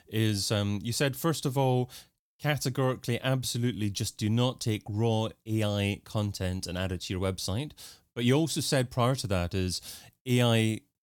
is um, you said, first of all, categorically, absolutely, just do not take raw AI content and add it to your website. But you also said prior to that is AI...